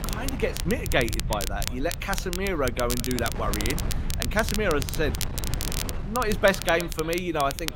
kind of gets mitigated by that. You let Casemiro go and do that worrying. And Casemiro, as I said, not his best game for me. You know, I think